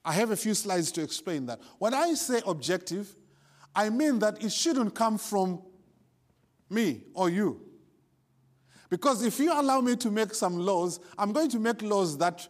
i have a few slides to explain that when i say objective i mean that it shouldn't come from me or you because if you allow me to make some laws i'm going to make laws that